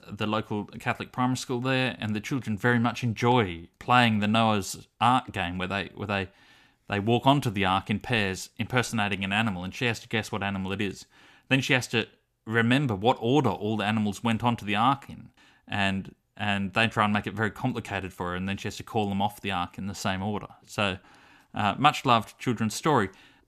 the local Catholic primary school there, and the children very much enjoy playing the Noah's Ark game, where they where they they walk onto the ark in pairs, impersonating an animal, and she has to guess what animal it is. Then she has to remember what order all the animals went onto the ark in, and and they try and make it very complicated for her, and then she has to call them off the ark in the same order. So, uh, much loved children's story,